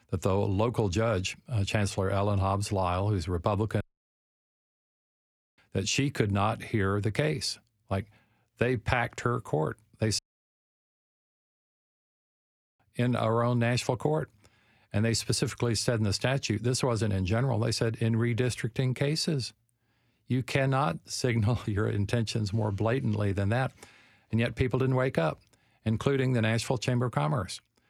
that the local judge, uh, Chancellor Ellen Hobbs Lyle, who's a Republican that she could not hear the case. Like they packed her court. They said in our own Nashville court. And they specifically said in the statute this wasn't in general, they said in redistricting cases. You cannot signal your intentions more blatantly than that. And yet, people didn't wake up, including the Nashville Chamber of Commerce,